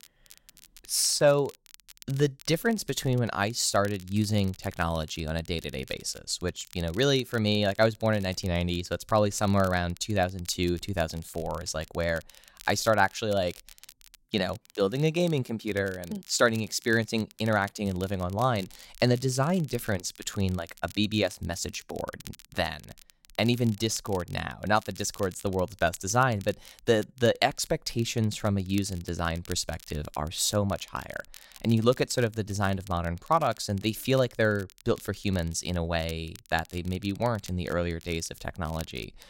So the difference between when i started using technology on a day-to-day basis which you know really for me like i was born in 1990 so it's probably somewhere around 2002 2004 is like where i start actually like you know building a gaming computer and starting experiencing interacting and living online and the design difference between like a bbs message board then and even Discord now, not that Discord's the world's best design, but the, the expectations from a use and design perspective are so much higher. And you look at sort of the design of modern products and they feel like they're built for humans in a way that they maybe weren't in the earlier days of technology.